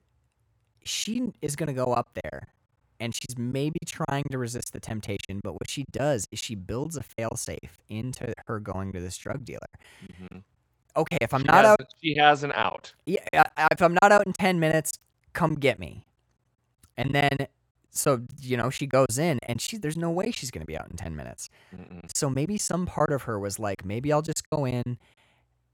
she is going to go up there and she's maybe trying to resist the temptation, but what she does is she builds a fail safe into her going to this drug dealer. Mm-hmm. Okay, if I'm she not has, out, she has an out. Yeah, I, I, if I'm not out in ten minutes, come get me. And then, so, you know, she goes in and she, there's no way she's going to be out in 10 minutes. Mm-mm. So maybe some part of her was like, maybe I'll just go in